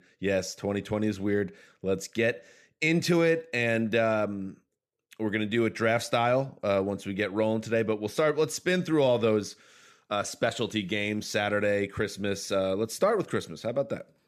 Yes, 2020 is weird. Let's get into it. And um, we're going to do it draft style uh, once we get rolling today. But we'll start, let's spin through all those a uh, specialty game Saturday Christmas uh let's start with Christmas how about that